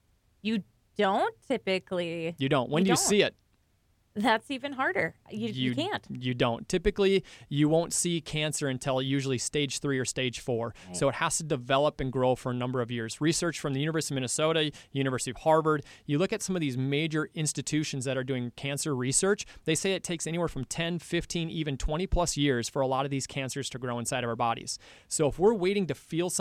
You don't typically. You don't. When you do don't. you see it? That's even harder. You, you, you can't. You don't. Typically, you won't see cancer until usually stage three or stage four. Right. So it has to develop and grow for a number of years. Research from the University of Minnesota, University of Harvard, you look at some of these major institutions that are doing cancer research, they say it takes anywhere from 10, 15, even 20 plus years for a lot of these cancers to grow inside of our bodies. So if we're waiting to feel